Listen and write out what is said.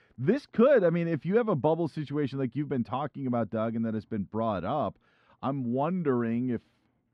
this could. I mean, if you have a bubble situation like you've been talking about, Doug, and that has been brought up, I'm wondering if